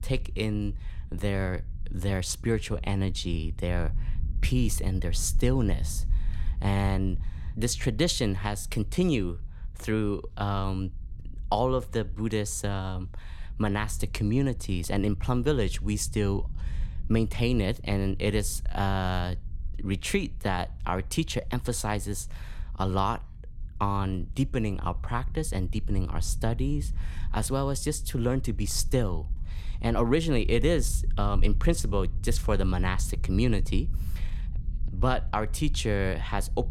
take in their their spiritual energy, their peace and their stillness. And this tradition has continued through um, all of the Buddhist um, monastic communities and in Plum Village we still maintain it and it is a retreat that our teacher emphasizes, a lot on deepening our practice and deepening our studies, as well as just to learn to be still. And originally, it is um, in principle just for the monastic community. But our teacher has